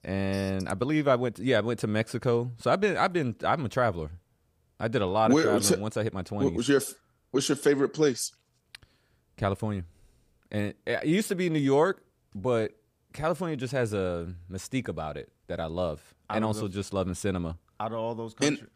and I believe I went. To, yeah, I went to Mexico. So I've been. I've been. I'm a traveler. I did a lot of Where, traveling your, once I hit my twenties. What your, what's your favorite place? California, and it used to be New York, but California just has a mystique about it that I love, and also the, just loving cinema. Out of all those country,